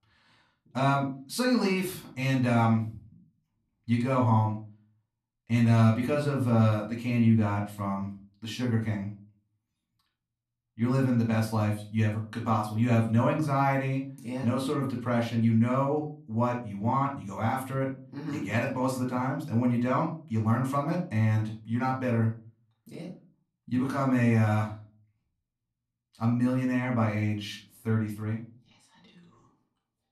Um, so you leave and um, you go home. And uh, because of uh, the candy you got from the Sugar King, you're living the best life you ever could possible. You have no anxiety, yeah. no sort of depression. You know what you want, you go after it, mm-hmm. you get it most of the times. And when you don't, you learn from it, and you're not bitter. Yeah, you become a. Uh, a millionaire by age